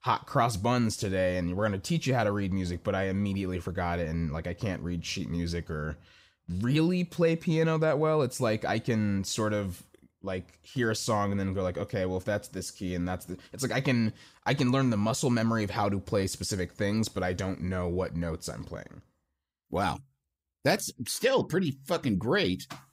Hot Cross Buns today and we're going to teach you how to read music," but I immediately forgot it and like I can't read sheet music or really play piano that well. It's like I can sort of like hear a song and then go like okay well if that's this key and that's the it's like I can I can learn the muscle memory of how to play specific things but I don't know what notes I'm playing. Wow, that's still pretty fucking great.